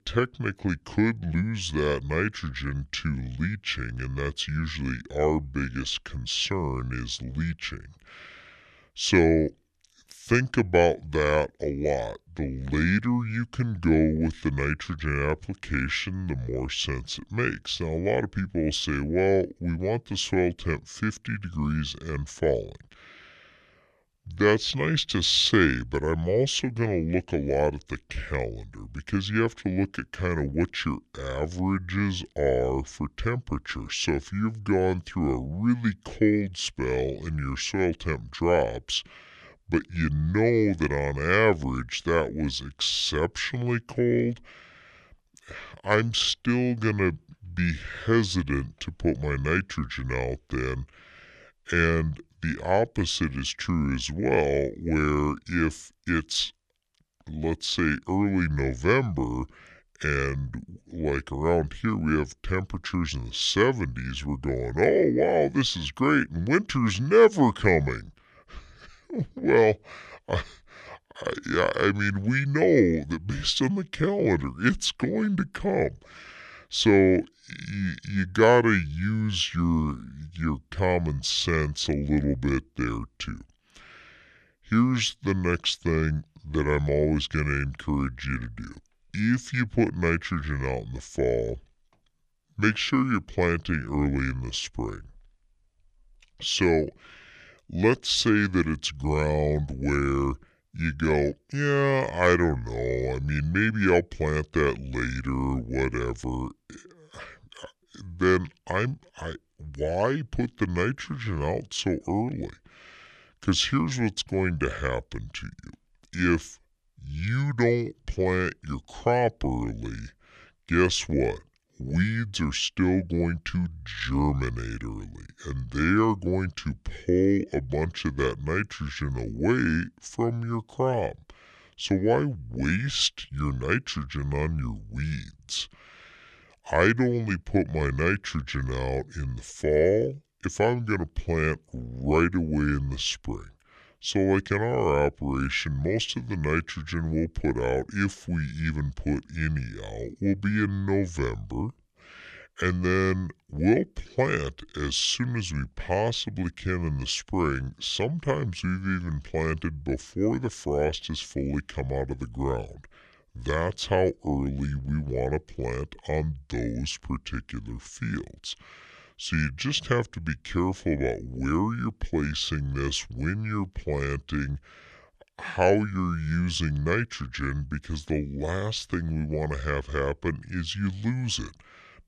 technically could lose that nitrogen to leaching and that's usually our biggest concern is leaching so think about that a lot the later you can go with the nitrogen application the more sense it makes now a lot of people will say well we want the soil temp 50 degrees and falling that's nice to say, but I'm also going to look a lot at the calendar because you have to look at kind of what your averages are for temperature. So, if you've gone through a really cold spell and your soil temp drops, but you know that on average that was exceptionally cold, I'm still going to be hesitant to put my nitrogen out then. And the opposite is true as well, where if it's, let's say, early November and like around here we have temperatures in the 70s, we're going, oh, wow, this is great, and winter's never coming. Well, I, I I mean we know that based on the calendar it's going to come. So you, you got to use your your common sense a little bit there too. Here's the next thing that I'm always going to encourage you to do. If you put nitrogen out in the fall, make sure you're planting early in the spring. So, let's say that it's ground where you go, yeah, I don't know. I mean, maybe I'll plant that later, whatever. Then I'm I why put the nitrogen out so early? Because here's what's going to happen to you. If you don't plant your crop early, guess what? Weeds are still going to germinate early and they are going to pull a bunch of that nitrogen away from your crop. So, why waste your nitrogen on your weeds? I'd only put my nitrogen out in the fall if I'm gonna plant right away in the spring. So, like in our operation, most of the nitrogen we'll put out, if we even put any out, will be in November. And then we'll plant as soon as we possibly can in the spring. Sometimes we've even planted before the frost has fully come out of the ground. That's how early we wanna plant on those particular fields. So, you just have to be careful about where you're placing this, when you're planting. How you're using nitrogen because the last thing we want to have happen is you lose it.